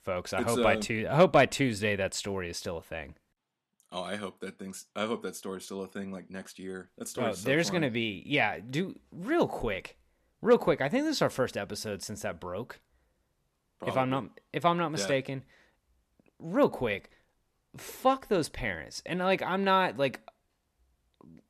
folks. I it's hope a, by tu- I hope by Tuesday that story is still a thing. Oh, I hope that thing's I hope that story's still a thing like next year. That oh, so there's funny. gonna be yeah, do real quick. Real quick. I think this is our first episode since that broke. Probably. If I'm not if I'm not mistaken. Yeah. Real quick. Fuck those parents. And like I'm not like